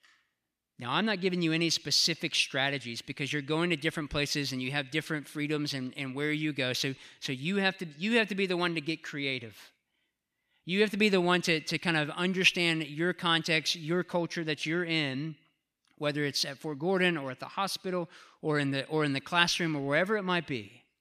now i'm not giving you any specific strategies because you're going to different places and you have different freedoms and, and where you go so, so you, have to, you have to be the one to get creative you have to be the one to, to kind of understand your context your culture that you're in whether it's at fort gordon or at the hospital or in the or in the classroom or wherever it might be